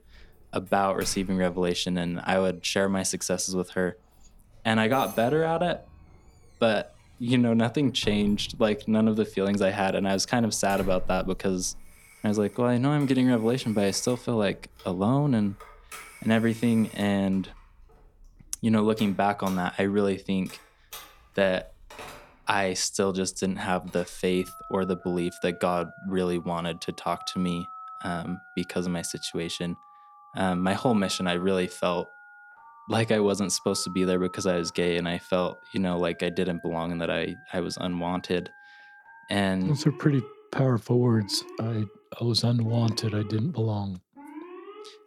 about receiving revelation and I would share my successes with her and I got better at it but you know nothing changed like none of the feelings I had and I was kind of sad about that because I was like well I know I'm getting revelation but I still feel like alone and and everything and you know looking back on that I really think that i still just didn't have the faith or the belief that god really wanted to talk to me um, because of my situation um, my whole mission i really felt like i wasn't supposed to be there because i was gay and i felt you know like i didn't belong and that i, I was unwanted and those are pretty powerful words I, I was unwanted i didn't belong